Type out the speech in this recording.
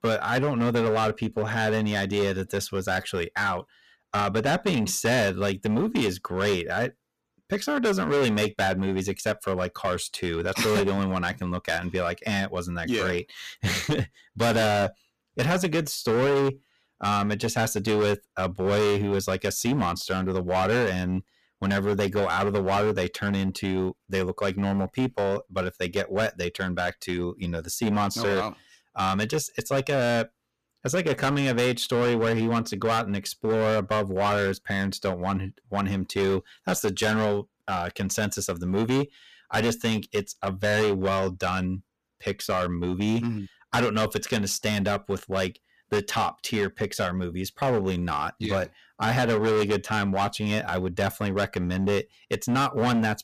I don't know that a lot of people had any idea that this was actually out. Uh, but that being said, like, the movie is great. I, Pixar doesn't really make bad movies except for like Cars 2. That's really the only one I can look at and be like, eh, it wasn't that yeah. great. but uh, it has a good story. Um, it just has to do with a boy who is like a sea monster under the water and whenever they go out of the water they turn into they look like normal people but if they get wet they turn back to you know the sea monster oh, wow. um it just it's like a it's like a coming of age story where he wants to go out and explore above water his parents don't want want him to that's the general uh consensus of the movie i just think it's a very well done pixar movie mm-hmm. i don't know if it's going to stand up with like the top tier pixar movies probably not yeah. but I had a really good time watching it. I would definitely recommend it. It's not one that's